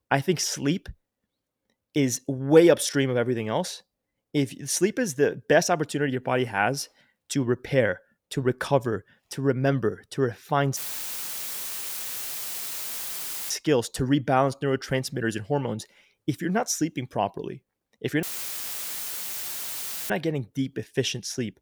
i think sleep is way upstream of everything else if sleep is the best opportunity your body has to repair to recover to remember to refine skills to rebalance neurotransmitters and hormones if you're not sleeping properly if you're not getting deep efficient sleep